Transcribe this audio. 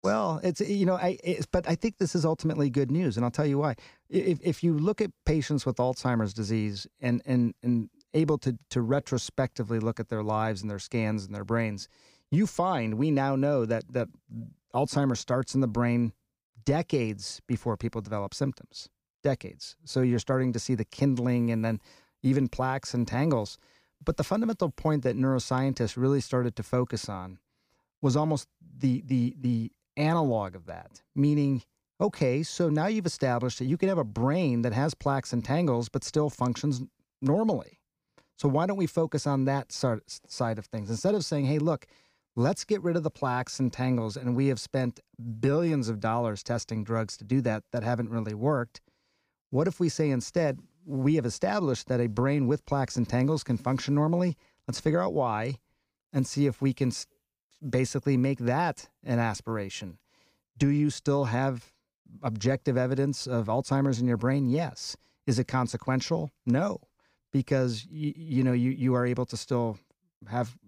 well, it's you know, I, it's, but I think this is ultimately good news, and I'll tell you why. If, if you look at patients with Alzheimer's disease and, and, and able to, to retrospectively look at their lives and their scans and their brains, you find, we now know that, that Alzheimer's starts in the brain decades before people develop symptoms. Decades. So you're starting to see the kindling and then even plaques and tangles. But the fundamental point that neuroscientists really started to focus on was almost the, the, the analog of that, meaning, okay, so now you've established that you can have a brain that has plaques and tangles but still functions normally. So why don't we focus on that side of things instead of saying, hey, look, let's get rid of the plaques and tangles and we have spent billions of dollars testing drugs to do that that haven't really worked what if we say instead we have established that a brain with plaques and tangles can function normally let's figure out why and see if we can basically make that an aspiration do you still have objective evidence of alzheimer's in your brain yes is it consequential no because y- you know you you are able to still have